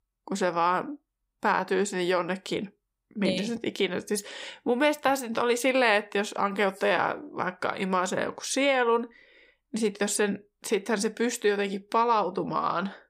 kun se vaan päätyy sinne jonnekin niin. minne se nyt ikinä. Ties, Mun mielestä se nyt oli silleen, että jos ankeuttaja vaikka imaa sen joku sielun, niin sitten jos sen se pystyy jotenkin palautumaan.